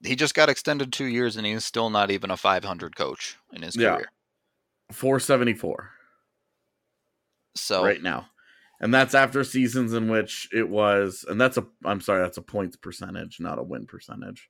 He, he just got extended two years and he's still not even a 500 coach in his yeah. career. 474. So right now. And that's after seasons in which it was and that's a I'm sorry, that's a points percentage, not a win percentage